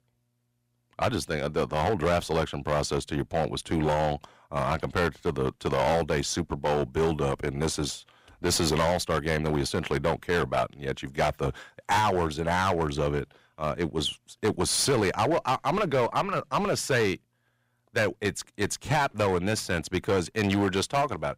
i just think the, the whole draft selection process to your point was too long uh, I compared to the to the all day Super Bowl buildup, and this is this is an all star game that we essentially don't care about. And yet you've got the hours and hours of it. Uh, it was it was silly. I am gonna go. I'm going I'm gonna say that it's it's capped though in this sense because and you were just talking